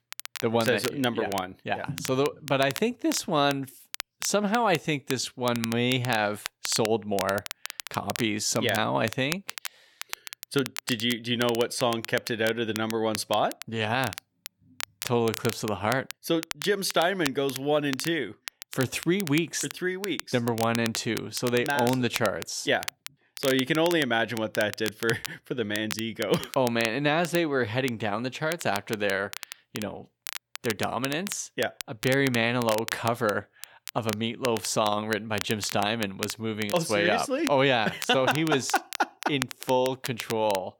the one says that says number yeah. one. Yeah. yeah. so, the, but I think this one somehow. I think this one may have sold more copies. Somehow, yeah. I think. So did you? Do you know what song kept it out of the number one spot? Yeah, total eclipse of the heart. So Jim Steinman goes one and two. For three weeks. For three weeks. Number one and two. So they own the charts. Yeah. So you can only imagine what that did for for the man's ego. Oh, man. And as they were heading down the charts after their, you know, their dominance. Yeah. A Barry Manilow cover of a meatloaf song written by Jim Steinman was moving its oh, way seriously? up. Oh, yeah. So he was in full control.